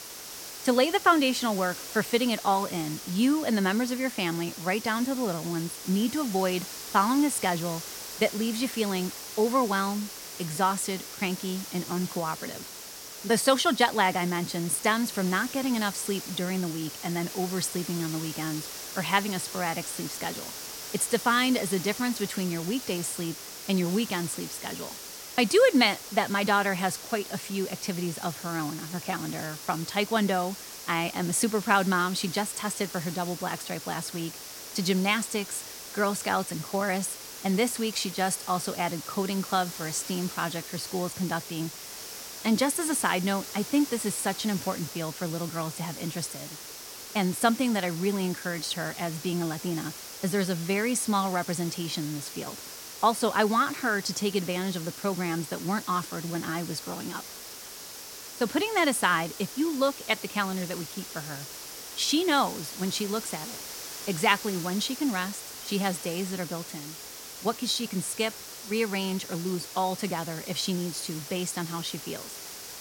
To lay the foundational work for fitting it all in, you and the members of your family, right down to the little ones, need to avoid following a schedule that leaves you feeling overwhelmed, exhausted, cranky, and uncooperative. The social jet lag I mentioned stems from not getting enough sleep during the week and then oversleeping on the weekends or having a sporadic sleep schedule. It's defined as the difference between your weekday sleep and your weekend sleep schedule. I do admit that my daughter has quite a few activities of her own on her calendar from taekwondo, I am a super proud mom. She just tested for her double black stripe last week, to gymnastics, Girl Scouts, and chorus. And this week, she just also added Coding Club for a STEAM project her school is conducting. And just as a side note, I think this is such an important field for little girls to have interested. And something that I really encouraged her as being a Latina is there's a very small representation in this field. Also, I want her to take advantage of the programs that weren't offered when I was growing up. So putting that aside, if you look at the calendar that we keep for her, she knows when she looks at it, exactly when she can rest, she has days that are built in, what can she can skip. Rearrange or lose altogether if she needs to, based on how she feels.